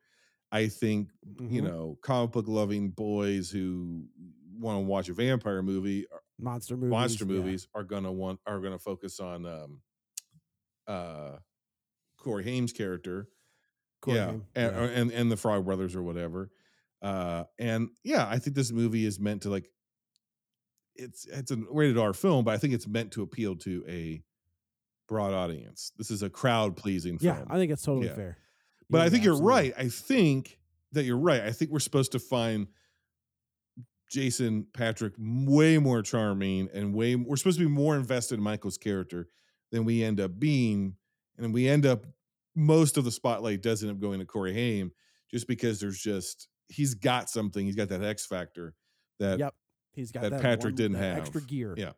I think mm-hmm. you know, comic book loving boys who want to watch a vampire movie, monster movies, monster movies yeah. are gonna want are gonna focus on, um, uh, Corey Haim's character, Corey yeah. and, yeah. or, and and the Frog Brothers or whatever, uh, and yeah, I think this movie is meant to like, it's it's a rated R film, but I think it's meant to appeal to a broad audience. This is a crowd pleasing, yeah. Film. I think it's totally yeah. fair. But yeah, I think yeah, you're right. I think that you're right. I think we're supposed to find Jason Patrick way more charming and way more, we're supposed to be more invested in Michael's character than we end up being, and we end up most of the spotlight does end up going to Corey Haim just because there's just he's got something. He's got that X factor that yep. he's got that, that Patrick warm, didn't that have extra gear. Yeah,